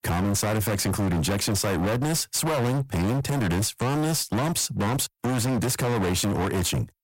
Common side effects include injection site redness, swelling, pain, tenderness, firmness, lumps, bumps, bruising, discoloration or itching.